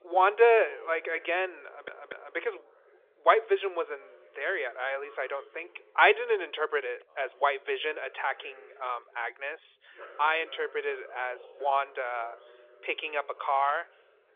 wanda like again because white vision wasn't there yet i at least i don't think i didn't interpret it as white vision attacking um agnes i interpreted it as wanda picking up a car